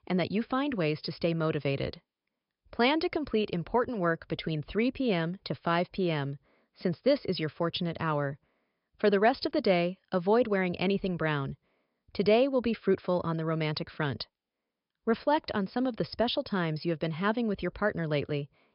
and that you find ways to stay motivated. Plan to complete important work between 3 pm to 5 pm. Since this is your fortunate hour. For the rest of the day, avoid wearing anything brown. Today will be fruitful on the romantic front. Reflect on some of the special times you have been having with your partner lately